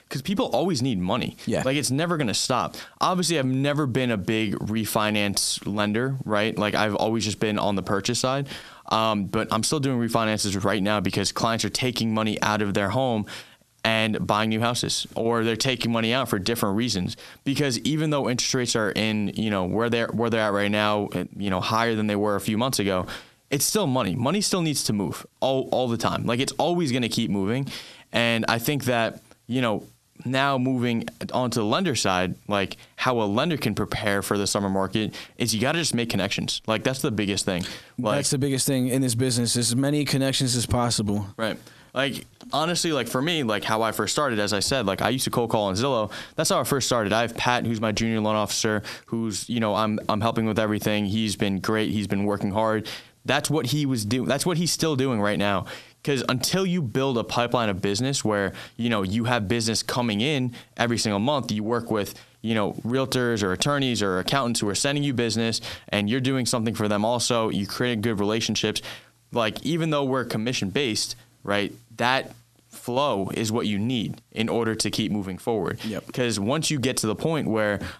because people always need money. Yeah, like it's never going to stop. Obviously, I've never been a big refinance lender, right? Like I've always just been on the purchase side, um, but I'm still doing refinances right now because clients are taking money out of their home and buying new houses, or they're taking money out for different reasons. Because even though interest rates are in you know where they're where they're at right now, you know, higher than they were a few months ago, it's still money. Money still needs to move all all the time. Like it's always going to keep moving, and I think that you know now moving onto the lender side, like how a lender can prepare for the summer market is you got to just make connections. Like that's the biggest thing. Like, that's the biggest thing in this business as many connections as possible. Right. Like, honestly, like for me, like how I first started, as I said, like I used to cold call on Zillow. That's how I first started. I have Pat, who's my junior loan officer, who's, you know, I'm, I'm helping with everything. He's been great. He's been working hard. That's what he was doing. That's what he's still doing right now. Cause until you build a pipeline of business where, you know, you have business coming in every single month, you work with you know realtors or attorneys or accountants who are sending you business and you're doing something for them also you create good relationships like even though we're commission based right that flow is what you need in order to keep moving forward because yep. once you get to the point where